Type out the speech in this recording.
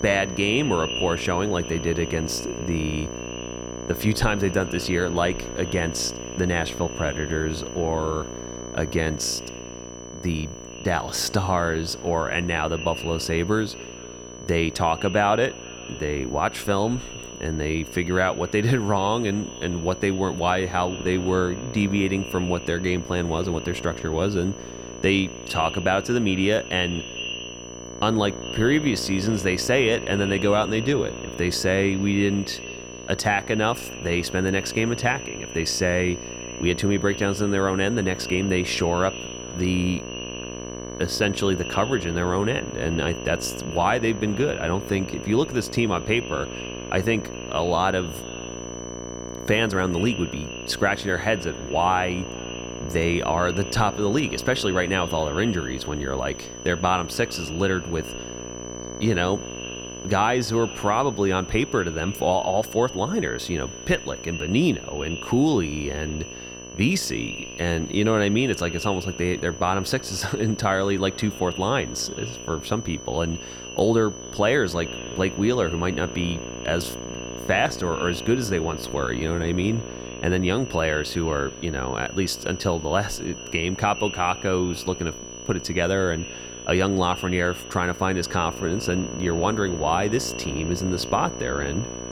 bad game or a poor showing like they did against the the few times they've done it this year like against the nashville predators or against the dallas stars or and now the buffalo sabers they talk about it they watch film and they figure out what they did wrong and, and what they weren't, why, how they were deviating from what their game plan was and what their structure was. And they talk about it to the media. And unlike previous seasons, they say it and then they go out and they do it. If they say we didn't attack enough, they spend the next game attacking. If they say we had too many breakdowns in their own end, the next game they shore up the. Essentially the coverage in their own end. And I that's why they've been good. I don't think if you look at this team on paper, I think a lot of fans around the league would be scratching their heads at why they are the top of the league, especially right now with all their injuries when you're like their bottom six is littered with, you know, guys who are probably on paper to them for all fourth liners, you know, Pitlick and Benino and Cooley and vc and you know what i mean it's like it's almost like they their bottom six is entirely like two fourth lines for some people and older players like blake wheeler who might not be as fast or, or as good as they once were you know what i mean and then young players who are you know at least until the last game capo caco looking to put it together and a young lafreniere trying to find his confidence and you're wondering why this team is in the spot they're in